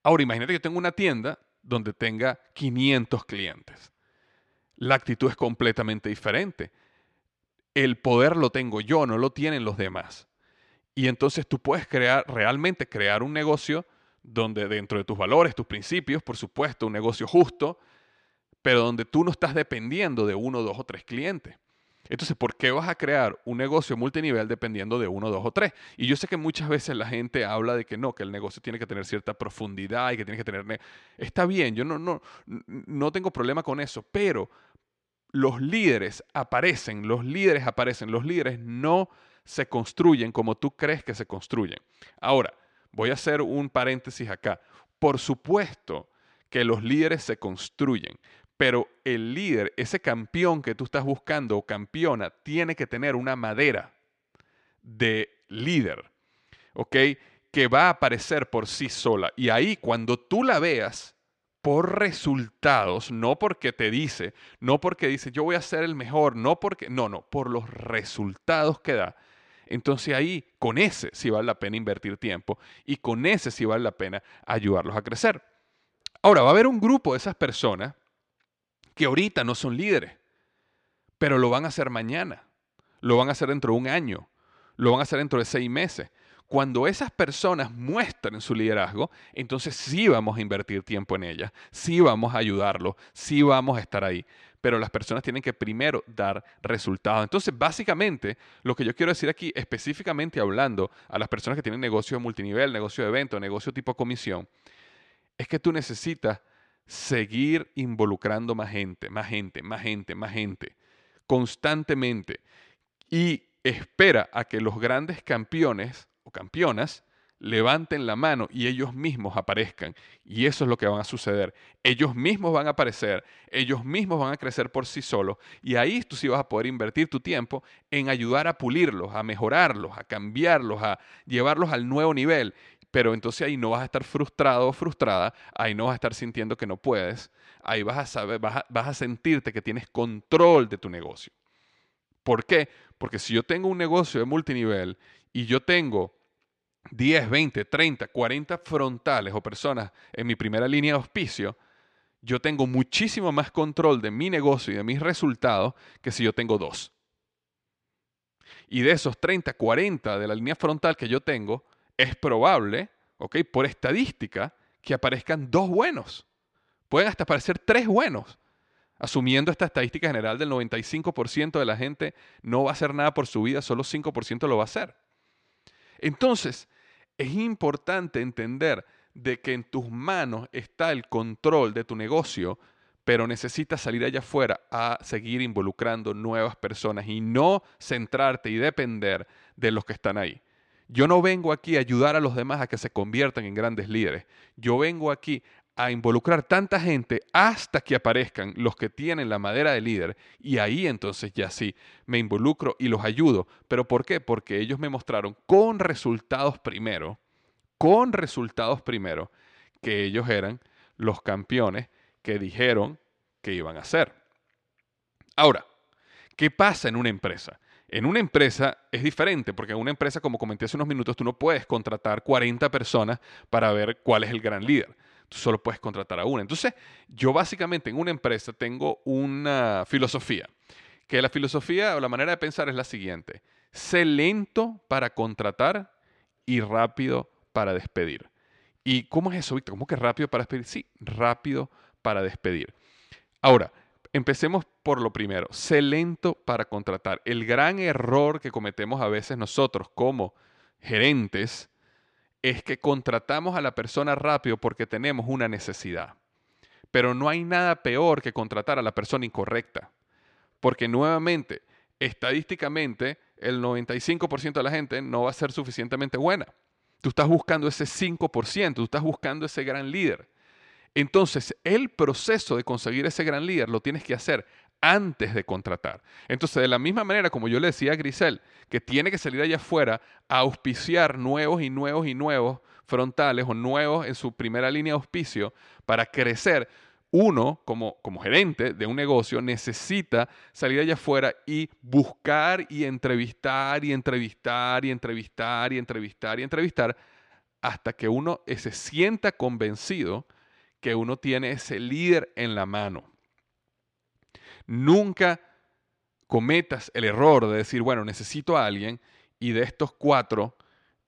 Ahora, imagínate que yo tengo una tienda donde tenga 500 clientes. La actitud es completamente diferente. El poder lo tengo yo, no lo tienen los demás. Y entonces tú puedes crear, realmente crear un negocio donde dentro de tus valores, tus principios, por supuesto, un negocio justo, pero donde tú no estás dependiendo de uno, dos o tres clientes. Entonces, ¿por qué vas a crear un negocio multinivel dependiendo de uno, dos o tres? Y yo sé que muchas veces la gente habla de que no, que el negocio tiene que tener cierta profundidad y que tiene que tener... Ne- Está bien, yo no, no, no tengo problema con eso, pero los líderes aparecen, los líderes aparecen, los líderes no se construyen como tú crees que se construyen. Ahora, voy a hacer un paréntesis acá. Por supuesto que los líderes se construyen. Pero el líder, ese campeón que tú estás buscando o campeona, tiene que tener una madera de líder, ¿ok? Que va a aparecer por sí sola. Y ahí, cuando tú la veas, por resultados, no porque te dice, no porque dice, yo voy a ser el mejor, no porque. No, no, por los resultados que da. Entonces, ahí, con ese sí vale la pena invertir tiempo y con ese sí vale la pena ayudarlos a crecer. Ahora, va a haber un grupo de esas personas que ahorita no son líderes, pero lo van a hacer mañana, lo van a hacer dentro de un año, lo van a hacer dentro de seis meses. Cuando esas personas muestren su liderazgo, entonces sí vamos a invertir tiempo en ellas, sí vamos a ayudarlos, sí vamos a estar ahí. Pero las personas tienen que primero dar resultados. Entonces, básicamente, lo que yo quiero decir aquí, específicamente hablando a las personas que tienen negocio de multinivel, negocio de evento, negocio tipo comisión, es que tú necesitas Seguir involucrando más gente, más gente, más gente, más gente. Constantemente. Y espera a que los grandes campeones o campeonas... Levanten la mano y ellos mismos aparezcan. Y eso es lo que van a suceder. Ellos mismos van a aparecer, ellos mismos van a crecer por sí solos. Y ahí tú sí vas a poder invertir tu tiempo en ayudar a pulirlos, a mejorarlos, a cambiarlos, a llevarlos al nuevo nivel. Pero entonces ahí no vas a estar frustrado o frustrada, ahí no vas a estar sintiendo que no puedes. Ahí vas a saber, vas a, vas a sentirte que tienes control de tu negocio. ¿Por qué? Porque si yo tengo un negocio de multinivel y yo tengo. 10, 20, 30, 40 frontales o personas en mi primera línea de auspicio, yo tengo muchísimo más control de mi negocio y de mis resultados que si yo tengo dos. Y de esos 30, 40 de la línea frontal que yo tengo, es probable, ok, por estadística, que aparezcan dos buenos. Pueden hasta aparecer tres buenos. Asumiendo esta estadística general del 95% de la gente no va a hacer nada por su vida, solo 5% lo va a hacer. Entonces, es importante entender de que en tus manos está el control de tu negocio, pero necesitas salir allá afuera a seguir involucrando nuevas personas y no centrarte y depender de los que están ahí. Yo no vengo aquí a ayudar a los demás a que se conviertan en grandes líderes. Yo vengo aquí a a involucrar tanta gente hasta que aparezcan los que tienen la madera de líder y ahí entonces ya sí, me involucro y los ayudo. Pero ¿por qué? Porque ellos me mostraron con resultados primero, con resultados primero, que ellos eran los campeones que dijeron que iban a ser. Ahora, ¿qué pasa en una empresa? En una empresa es diferente, porque en una empresa, como comenté hace unos minutos, tú no puedes contratar 40 personas para ver cuál es el gran líder. Tú solo puedes contratar a una. Entonces, yo básicamente en una empresa tengo una filosofía. Que la filosofía o la manera de pensar es la siguiente: sé lento para contratar y rápido para despedir. ¿Y cómo es eso, Víctor? ¿Cómo que rápido para despedir? Sí, rápido para despedir. Ahora, empecemos por lo primero: sé lento para contratar. El gran error que cometemos a veces nosotros como gerentes, es que contratamos a la persona rápido porque tenemos una necesidad. Pero no hay nada peor que contratar a la persona incorrecta. Porque nuevamente, estadísticamente, el 95% de la gente no va a ser suficientemente buena. Tú estás buscando ese 5%, tú estás buscando ese gran líder. Entonces, el proceso de conseguir ese gran líder lo tienes que hacer. Antes de contratar. Entonces, de la misma manera como yo le decía a Grisel, que tiene que salir allá afuera a auspiciar nuevos y nuevos y nuevos frontales o nuevos en su primera línea de auspicio para crecer, uno como, como gerente de un negocio necesita salir allá afuera y buscar y entrevistar, y entrevistar y entrevistar y entrevistar y entrevistar hasta que uno se sienta convencido que uno tiene ese líder en la mano. Nunca cometas el error de decir bueno necesito a alguien y de estos cuatro